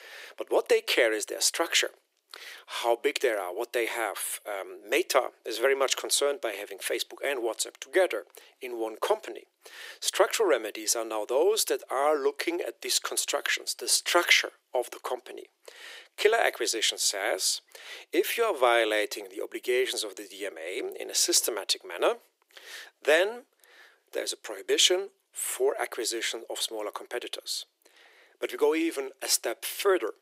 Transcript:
but what they care is their structure how big they are what they have um, meta is very much concerned by having facebook and whatsapp together in one company Structural remedies are now those that are looking at these constructions, the structure of the company. Killer acquisition says if you are violating the obligations of the DMA in a systematic manner, then there's a prohibition for acquisition of smaller competitors. But we go even a step further.